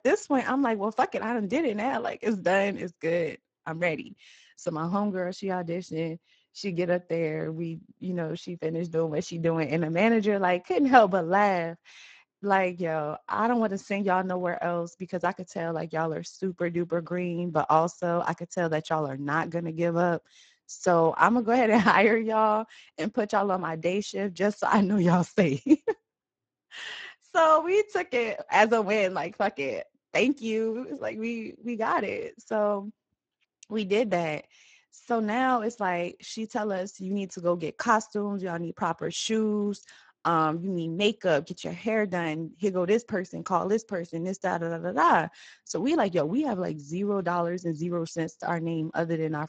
this point, I'm like, well, fuck it. I done did it now. Like, it's done. It's good. I'm ready. So my homegirl, she auditioned. She get up there. We, you know, she finished doing what she doing. And the manager, like, couldn't help but laugh like yo i don't want to send y'all nowhere else because i could tell like y'all are super duper green but also i could tell that y'all are not gonna give up so i'ma go ahead and hire y'all and put y'all on my day shift just so i know y'all safe. so we took it as a win like fuck it thank you it was like we we got it so we did that so now it's like she tell us you need to go get costumes y'all need proper shoes um, you need makeup, get your hair done, here go this person, call this person, this da-da-da-da-da. So we like, yo, we have like zero dollars and zero cents to our name, other than our